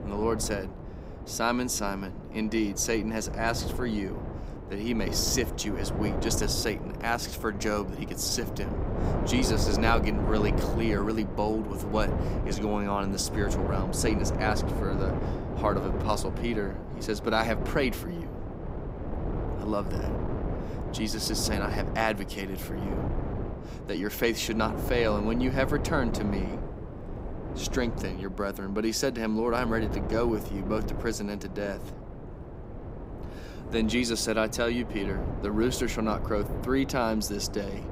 And the Lord said, Simon, Simon, indeed, Satan has asked for you that he may sift you as wheat, just as Satan asked for Job that he could sift him. Jesus is now getting really clear, really bold with what is going on in the spiritual realm. Satan has asked for the heart of Apostle Peter. He says, But I have prayed for you. I love that. Jesus is saying, I have advocated for you that your faith should not fail. And when you have returned to me, strengthen your brethren. But he said to him, Lord, I am ready to go with you, both to prison and to death. Then Jesus said, I tell you, Peter, the rooster shall not crow three times this day.